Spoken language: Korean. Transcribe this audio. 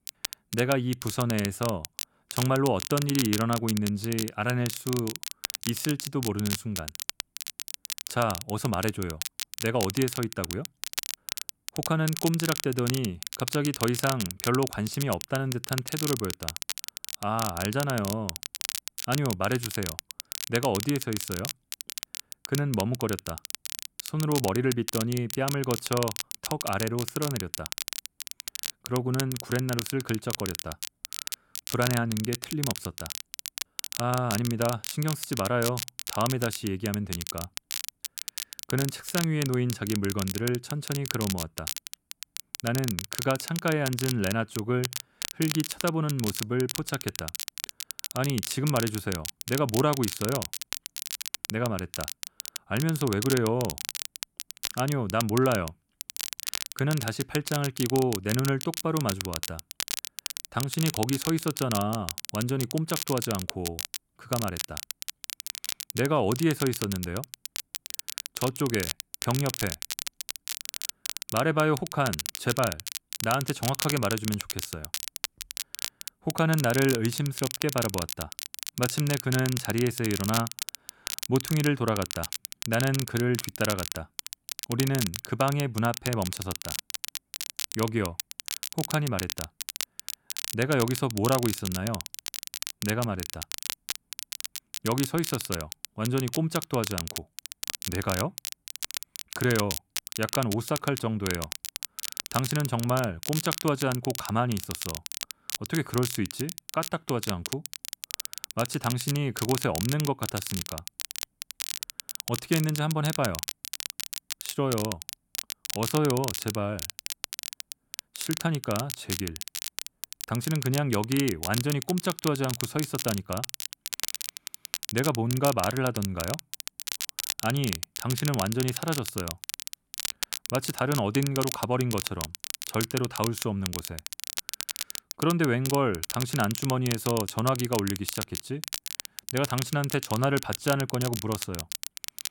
내가 이 부서 내에서 정말로 어떤 일이 일어나고 있는지 알아낼 수 있을지도 모르는 순간. 자, 어서 말해 줘요. 내가 어디에 서 있다고요? 호카는 꼼지락대더니 갑자기 더 이상 별로 관심이 없다는 듯한 태도를 보였다. 아 알잖아요. 아니요 말해주세요. 내가 어디에 서 있어요? 그는 머뭇거렸다. 손으로 머리를 빗더니 뺨을 거쳐 턱 아래로 쓸어내렸다. 그러고는 구렛나룻을 긁적거렸다. 불안해하는 게 틀림없었다. 아 아닙니다. 신경 쓰지 말아요. 다음에 다시 얘기하면 되니까. 그는 책상 위에 놓인 자기 물건들을 천천히 그려 모았다. 나는 그가 창가에 앉은 레나 쪽을 흘기 쳐다보는 모습을 포착했다. 아니 지금 말해주세요. 내가 뭘 하고 있어요? 내가 말했다. 알면서 왜 그래요? 아니요, 난 몰라요. 그는 다시 팔짱을 끼고 내 눈을 똑바로 마주보았다. 당신이 거기 서 있었잖아. 완전히 꼼짝도 하지 않고. 그가 말했다. 내가 어디에 서 있었는데요? 저쪽에, 병 옆에. 말해봐요, 혹한. 제발, 나한테 정확하게 말해주면 좋겠어요. 혹한은 나를 의심스럽게 바라보았다. 마침내 그는 자리에서 일어나 모퉁이를 돌아갔다. 나는 그를 뒤따라갔다. 우리는 그 방의 문 앞에 멈춰섰다. 여기요. 혹한이 말했다. 내가 여기서 뭘 하고 있었나요? 내가 말했다. 여기 서 있었어요. 완전히 꼼짝도 하지 않고. 내가요? 그래요. 약간 오싹할 정도예요. 당신은 정말 꼼짝도 하지 않고 가만히 있었어. 어떻게 그럴 수 있지? 까딱도 하지 않고? 마치 당신이 그곳에 없는 것 같았으니까. 어떻게 했는지 한번 해봐요. 싫어요. 어서요, 제발. 싫다니까, 제 길. 당신은 그냥 여기 완전히 꼼짝도 하지 않고 서 있었다니까. 내가 뭔가 말을 하던가요? 아니 당신은 완전히 사라졌어요. 마치 다른 어딘가로 가버린 것처럼 절대로 다올수 없는 곳에. 그런데 웬걸 당신 안주머니에서 전화기가 울리기 시작했지? 내가 당신한테 전화를 받지 않을 거냐고 물었어요.